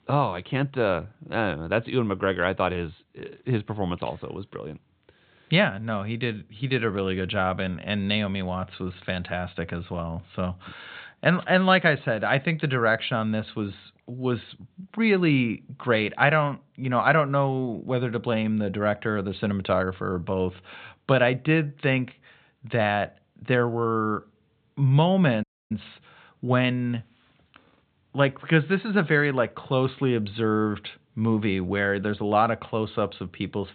Oh, I can't. Uh, I don't know, that's Ewan McGregor. I thought his his performance also was brilliant. Yeah. No, he did he did a really good job, and and Naomi Watts was fantastic as well. So and And, like I said, I think the direction on this was was really great i don't you know I don't know whether to blame the director or the cinematographer or both, but I did think that there were moments when like because this is a very like closely observed movie where there's a lot of close ups of people's